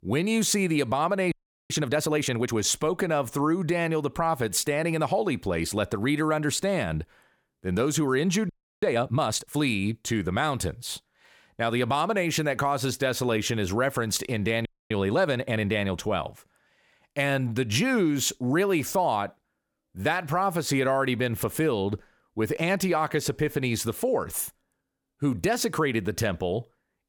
when you see the abomination of desolation which was spoken of through daniel the prophet standing in the holy place let the reader understand then those who are in judea must flee to the mountains now the abomination that causes desolation is referenced in daniel 11 and in daniel 12 and the jews really thought that prophecy had already been fulfilled with antiochus epiphanes iv who desecrated the temple